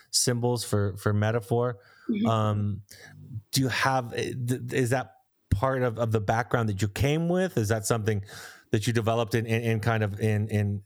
symbols, for for metaphor. Mm-hmm. Um, do you have? Is that part of, of the background that you came with? Is that something that you developed in, in in kind of in in